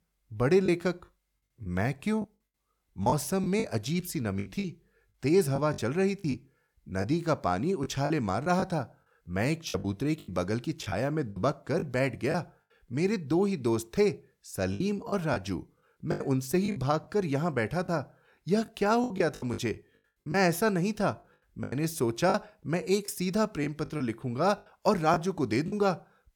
बड़े लेखक मैं क्यों मौसम में अजीब सी नमी थी तेज हवा चल रही थी नदी का पानी उछाले मार रहा था मैं एक चबूतरे की बगल की छाया में दुबक कर बैठ गया मेरे दो ही दोस्त थे सलीम और राजू मैं उनसे ही भाग कर यहां बैठा था यह क्या हो गया था मुझे मैं ऐसा नहीं था मैंने सोचा मैं एक सीधा प्रेम पत्र लिखूंगा और राजू को दे दूंगा